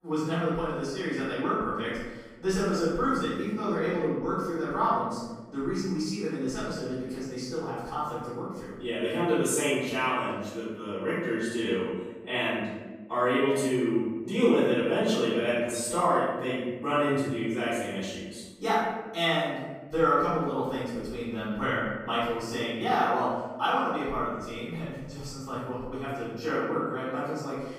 was never the point of this series that they were perfect. This episode proves it. Even though they're able to work through their problems, the reason we see them in this episode is because they still have conflict to work through. Yeah, they come to the same challenge that the Richters do and are able to deal with it eventually, but at the start, they run into the exact same issues. Yeah. And there are a couple of little things between them where Michael's saying, Yeah, well, I want to be a part of the team. And Justin's like, Well, we have to share the work, right? And Michael's like,